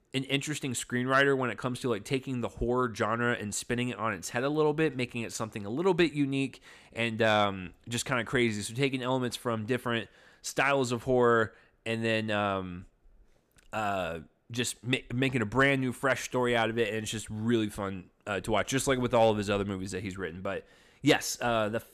an interesting screenwriter when it comes to like taking the horror genre and spinning it on its head a little bit, making it something a little bit unique and um, just kind of crazy. So taking elements from different styles of horror and then. Um, uh, just making a brand new, fresh story out of it, and it's just really fun uh, to watch, just like with all of his other movies that he's written. But, yes, uh, The